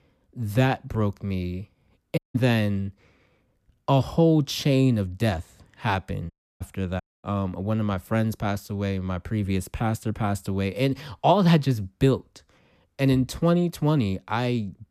that broke me. then a whole chain of death happened after that um one of my friends passed away my previous pastor passed away and all that just built and in 2020 i